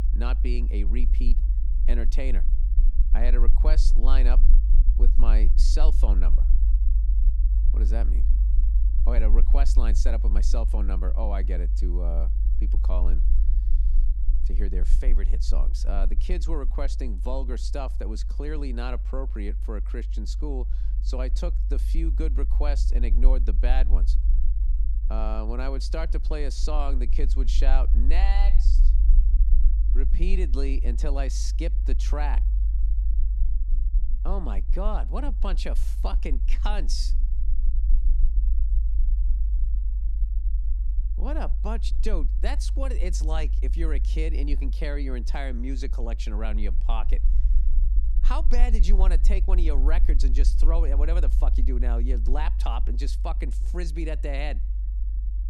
not being a repeat entertainer i had a request line up with my cell phone number what does that mean oh i had a request line set up with my cell phone number oh i get it to uh, people call in to hear their favorite hit songs uh, the kids were requesting vulgar stuff that was clearly not appropriate for a christian school so i took the few good requests and ignored the bad ones uh, when i would start to play a song the kids would shout next repeatedly until i skipped the track Oh my god, what a bunch of fucking cunts. What a bunch dude, that's what it's like if you're a kid and you can carry your entire music collection around in your pocket. How bad did you want to take one of your records and just throw it at whatever the fuck you do now, your laptop and just fucking frisbee it at the head?